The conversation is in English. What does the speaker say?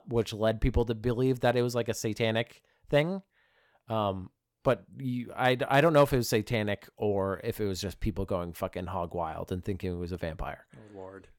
which led people to believe that it was like a satanic thing. Um, but you, I, I don't know if it was satanic or if it was just people going fucking hog wild and thinking it was a vampire. Oh, Lord.